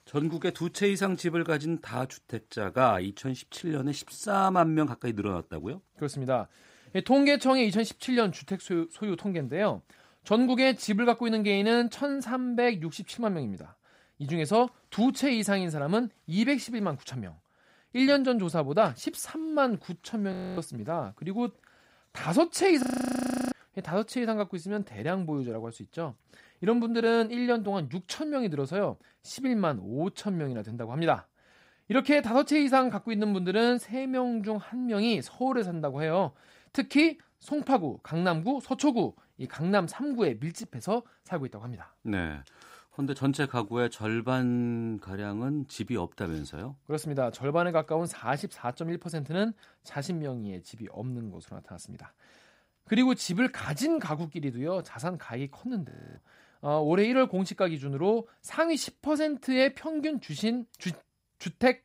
전국에 두채 이상 집을 가진 다주택자가 2017년에 14만 명 가까이 늘어났다고요? 그렇습니다. 예, 통계청의 2017년 주택 소유, 소유 통계인데요, 전국에 집을 갖고 있는 개인은 1,367만 명입니다. 이 중에서 두채 이상인 사람은 211만 9천 명. 1년 전 조사보다 13만 9천 명이 늘었습니다. 그리고 다섯 채 이상 다섯 채 이상 갖고 있으면 대량 보유자라고 할수 있죠. 이런 분들은 1년 동안 6천 명이 늘어서요 11만 5천 명이나 된다고 합니다. 이렇게 다섯 채 이상 갖고 있는 분들은 세명중한 명이 서울에 산다고 해요. 특히 송파구, 강남구, 서초구, 이 강남 3구에 밀집해서 살고 있다고 합니다. 네. 그런데 전체 가구의 절반 가량은 집이 없다면서요 그렇습니다 절반에 가까운 (44.1퍼센트는) 자0명 이의 집이 없는 것으로 나타났습니다 그리고 집을 가진 가구끼리도요 자산 가액이 컸는데요 어~ 올해 (1월) 공시가 기준으로 상위 (10퍼센트의) 평균 주신 주, 주택